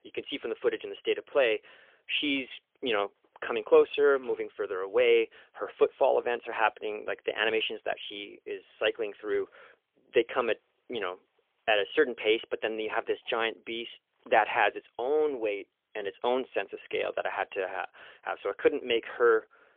you can see from the footage and the state of play, she's, you know coming closer, moving further away, her footfall events are happening like the animations that she is cycling through. They come at, you know, at a certain pace, but then you have this giant beast that has its own weight and its own sense of scale that I had to ha- have so I couldn't make her